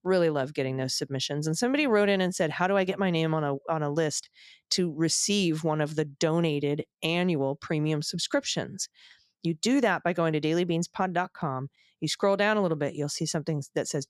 really love getting those submissions and somebody wrote in and said how do i get my name on a, on a list to receive one of the donated annual premium subscriptions you do that by going to dailybeanspod.com you scroll down a little bit you'll see something that says